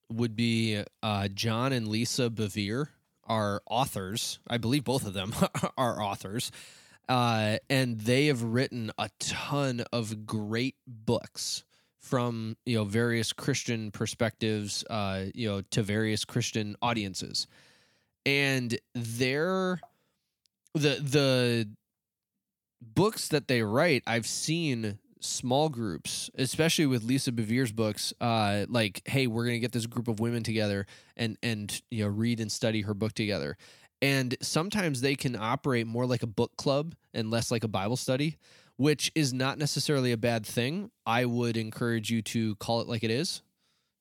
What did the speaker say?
would be uh, John and Lisa Bevere are authors. I believe both of them are authors, Uh, and they have written a ton of great books. From you know various Christian perspectives, uh, you know to various Christian audiences, and the the books that they write, I've seen small groups, especially with Lisa Bevere's books, uh, like, hey, we're going to get this group of women together and and you know read and study her book together, and sometimes they can operate more like a book club and less like a Bible study. Which is not necessarily a bad thing. I would encourage you to call it like it is,